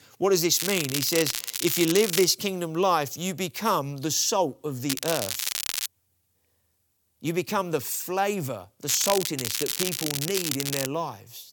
What does this mean? He says, If you live this kingdom life, you become the salt of the earth. You become the flavor, the saltiness that people need in their lives